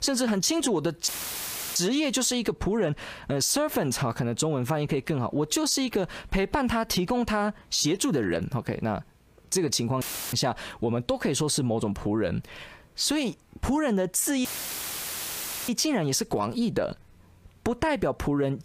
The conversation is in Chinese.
甚至很清楚我的职业就是一个仆人，呃，servant 哈，可能中文翻译可以更好，我就是一个陪伴他、提供他协助的人。OK，那。这个情况下，我们都可以说是某种仆人，所以仆人的字义竟然也是广义的。不代表仆人